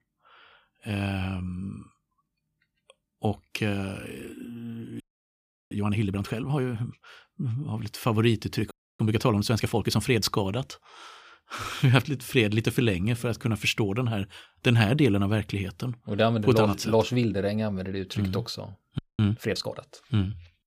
och eh, Johanne Hildebrandt själv har ju, har väl ett favorituttryck, hon brukar tala om det svenska folket som fredskadat Vi har haft lite fred lite för länge för att kunna förstå den här, den här delen av verkligheten. Och det använder på ett l- annat sätt. Lars använder det uttryckt mm. också. Mm. Fredskadat.